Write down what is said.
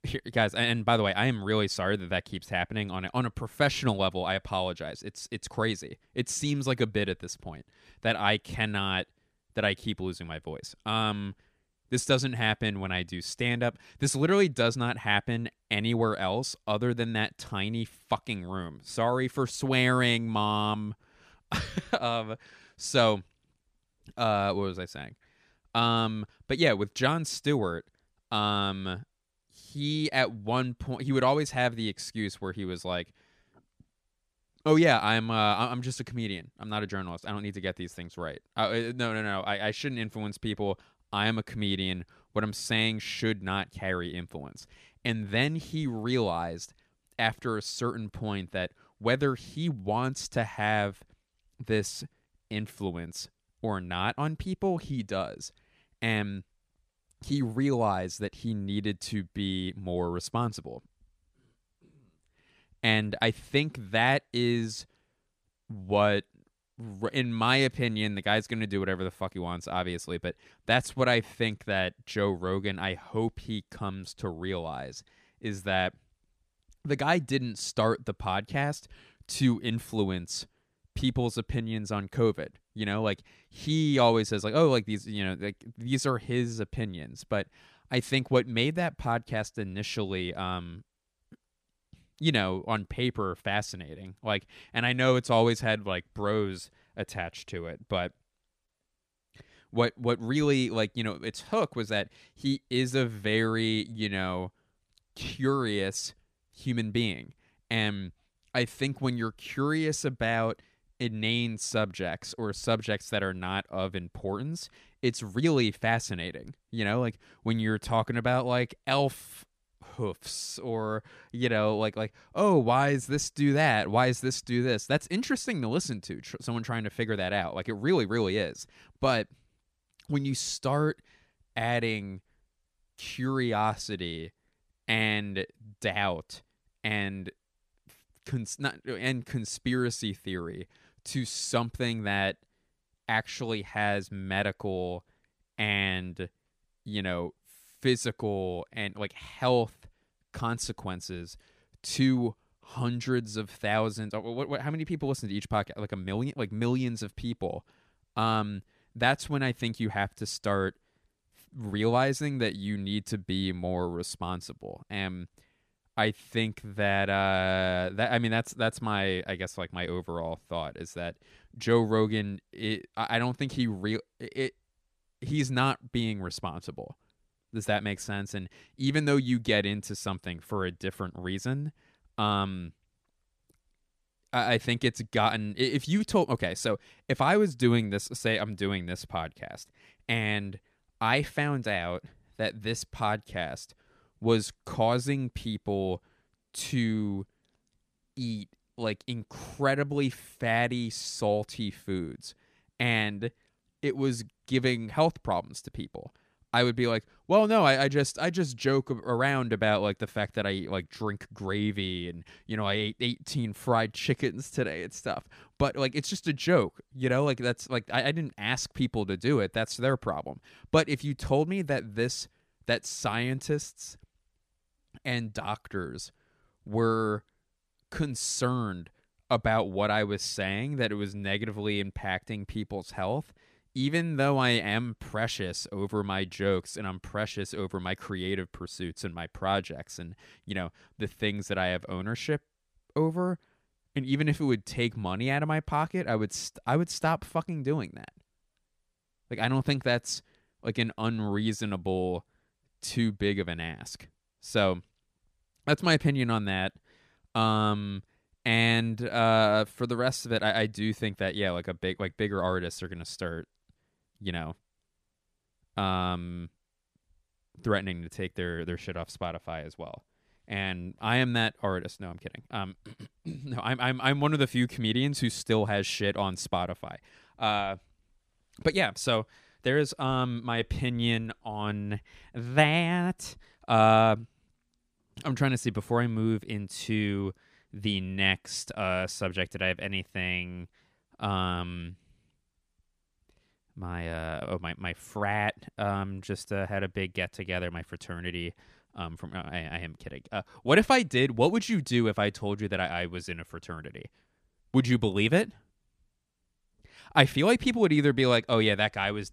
here guys, and by the way, I am really sorry that that keeps happening on a, on a professional level. I apologize. It's it's crazy. It seems like a bit at this point that I cannot that I keep losing my voice. Um this doesn't happen when I do stand up. This literally does not happen anywhere else other than that tiny fucking room. Sorry for swearing, mom. um so uh what was I saying? Um but yeah, with John Stewart um he at one point he would always have the excuse where he was like oh yeah i'm uh i'm just a comedian i'm not a journalist i don't need to get these things right I, no no no I, I shouldn't influence people i am a comedian what i'm saying should not carry influence and then he realized after a certain point that whether he wants to have this influence or not on people he does and he realized that he needed to be more responsible. And I think that is what, in my opinion, the guy's going to do whatever the fuck he wants, obviously. But that's what I think that Joe Rogan, I hope he comes to realize is that the guy didn't start the podcast to influence people's opinions on covid. You know, like he always says like, "Oh, like these, you know, like these are his opinions." But I think what made that podcast initially um you know, on paper fascinating. Like, and I know it's always had like bros attached to it, but what what really like, you know, its hook was that he is a very, you know, curious human being. And I think when you're curious about inane subjects or subjects that are not of importance it's really fascinating you know like when you're talking about like elf hoofs or you know like like oh why is this do that why is this do this that's interesting to listen to tr- someone trying to figure that out like it really really is but when you start adding curiosity and doubt and cons- not, and conspiracy theory to something that actually has medical and you know physical and like health consequences to hundreds of thousands what, what, how many people listen to each podcast like a million like millions of people um that's when i think you have to start realizing that you need to be more responsible and I think that uh, that I mean that's that's my I guess like my overall thought is that Joe Rogan it, I don't think he real it he's not being responsible does that make sense and even though you get into something for a different reason um I, I think it's gotten if you told okay so if I was doing this say I'm doing this podcast and I found out that this podcast was causing people to eat like incredibly fatty, salty foods, and it was giving health problems to people. I would be like, "Well, no, I, I, just, I just joke around about like the fact that I like drink gravy and you know I ate eighteen fried chickens today and stuff, but like it's just a joke, you know. Like that's like I, I didn't ask people to do it. That's their problem. But if you told me that this that scientists and doctors were concerned about what i was saying that it was negatively impacting people's health even though i am precious over my jokes and i'm precious over my creative pursuits and my projects and you know the things that i have ownership over and even if it would take money out of my pocket i would st- i would stop fucking doing that like i don't think that's like an unreasonable too big of an ask so that's my opinion on that um, and uh, for the rest of it I, I do think that yeah like a big like bigger artists are going to start you know um, threatening to take their their shit off spotify as well and i am that artist no i'm kidding um no I'm, I'm i'm one of the few comedians who still has shit on spotify uh but yeah so there's um my opinion on that uh I'm trying to see before I move into the next uh, subject, did I have anything um, my uh, oh my, my frat um, just uh, had a big get together, my fraternity um, from I, I am kidding. Uh, what if I did? What would you do if I told you that I, I was in a fraternity? Would you believe it? I feel like people would either be like, oh yeah, that guy was